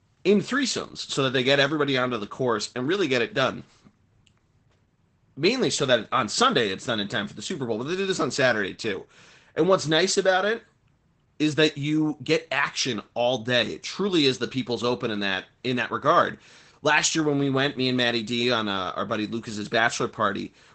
in threesomes so that they get everybody onto the course and really get it done. Mainly so that on Sunday it's done in time for the Super Bowl, but they do this on Saturday too. And what's nice about it. Is that you get action all day? It truly is the people's open in that in that regard. Last year when we went, me and Maddie D on a, our buddy Lucas's bachelor party,